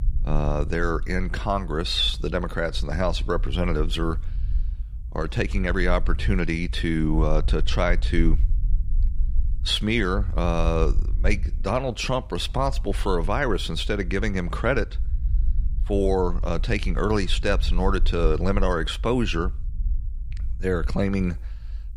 they're in Congress. The Democrats in the House of Representatives are. Are taking every opportunity to, uh, to try to smear, uh, make Donald Trump responsible for a virus instead of giving him credit for uh, taking early steps in order to limit our exposure. They're claiming